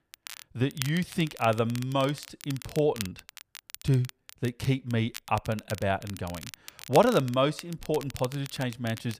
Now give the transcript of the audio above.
that you think are the most important to that keep me up and about and going what are the most important positive change mantras